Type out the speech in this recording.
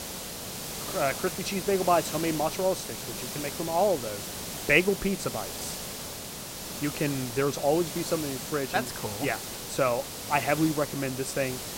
C- uh, crispy cheese bagel bites, homemade mozzarella sticks, which you can make from all of those. Bagel pizza bites. You can there's always be something in your fridge. That's and, cool. Yeah. So I heavily recommend this thing.